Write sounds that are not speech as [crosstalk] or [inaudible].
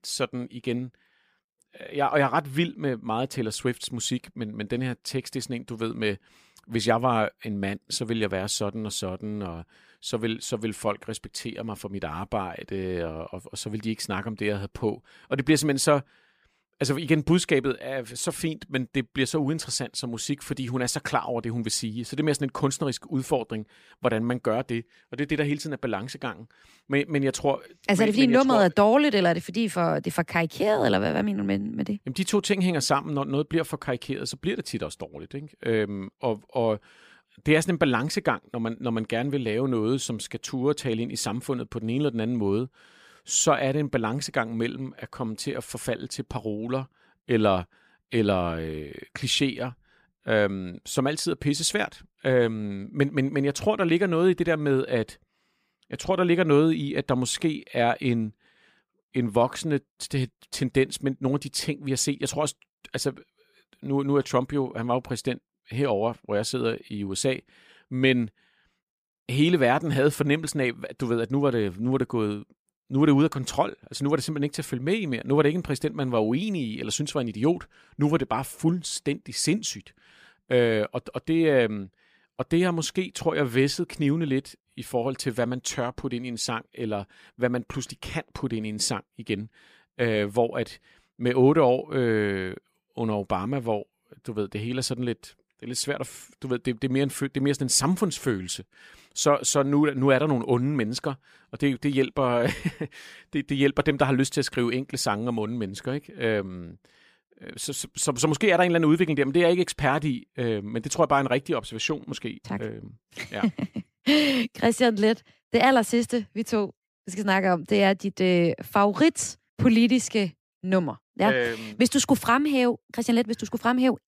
sådan igen, øh, jeg, og jeg er ret vild med meget Taylor Swift's musik, men, men, den her tekst, det er sådan en, du ved med, hvis jeg var en mand, så ville jeg være sådan og sådan, og så vil, så vil folk respektere mig for mit arbejde, og, og, og så vil de ikke snakke om det, jeg havde på. Og det bliver simpelthen så, Altså igen, budskabet er så fint, men det bliver så uinteressant som musik, fordi hun er så klar over det, hun vil sige. Så det er mere sådan en kunstnerisk udfordring, hvordan man gør det. Og det er det, der hele tiden er balancegangen. Men, men jeg tror, altså er det, fordi nummeret er dårligt, eller er det, fordi det er for karikeret? eller hvad, hvad mener du med det? Jamen, de to ting hænger sammen. Når noget bliver for karikeret, så bliver det tit også dårligt. Ikke? Øhm, og, og det er sådan en balancegang, når man, når man gerne vil lave noget, som skal ture tale ind i samfundet på den ene eller den anden måde. Så er det en balancegang mellem at komme til at forfalde til paroler eller eller øh, kliger, øhm, som altid er pisesvært. Øhm, men, men men jeg tror der ligger noget i det der med at jeg tror der ligger noget i at der måske er en en voksende tendens. med nogle af de ting vi har set, jeg tror også altså nu nu er Trump jo han var jo præsident herover, hvor jeg sidder i USA, men hele verden havde fornemmelsen af, du ved at nu var det nu var det gået nu var det ude af kontrol. Altså, nu var det simpelthen ikke til at følge med i mere. Nu var det ikke en præsident, man var uenig i, eller syntes var en idiot. Nu var det bare fuldstændig sindssygt. Øh, og, og, det, øh, og det har måske, tror jeg, væsset knivene lidt i forhold til, hvad man tør putte ind i en sang, eller hvad man pludselig kan putte ind i en sang igen. Øh, hvor at med otte år øh, under Obama, hvor du ved, det hele er sådan lidt. Det er lidt svært at f... du ved det er mere en fø... det er mere sådan en samfundsfølelse. Så så nu nu er der nogle onde mennesker og det det hjælper [laughs] det, det hjælper dem der har lyst til at skrive enkle sange om onde mennesker, ikke? Øhm, så, så, så, så, så måske er der en eller anden udvikling der, men det er jeg ikke ekspert i, øhm, men det tror jeg bare er en rigtig observation måske. Tak. Øhm, ja. [laughs] Christian Let, det aller sidste vi to skal snakke om, det er dit øh, favorit politiske nummer. Ja. Øhm. Hvis du skulle fremhæve Christian Let, hvis du skulle fremhæve